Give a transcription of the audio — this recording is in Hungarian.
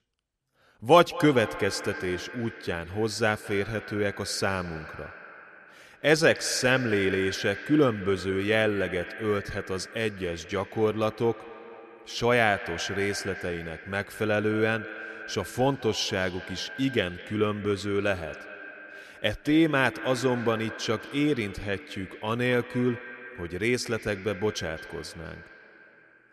vagy következtetés útján hozzáférhetőek a számunkra. Ezek szemlélése különböző jelleget ölthet az egyes gyakorlatok, sajátos részleteinek megfelelően, s a fontosságuk is igen különböző lehet. E témát azonban itt csak érinthetjük anélkül, hogy részletekbe bocsátkoznánk.